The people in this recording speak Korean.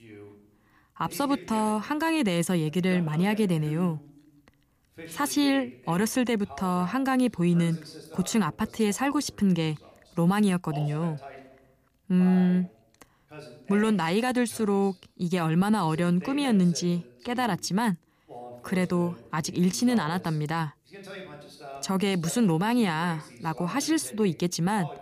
앞서부터 한강에 대해서 얘기를 많이 하게 되네요. 사실 어렸을 때부터 한강이 보이는 고층 아파트에 살고 싶은 게 로망이었거든요. 음, 물론 나이가 들수록 이게 얼마나 어려운 꿈이었는지 깨달았지만, 그래도 아직 잃지는 않았답니다. 저게 무슨 로망이야 라고 하실 수도 있겠지만,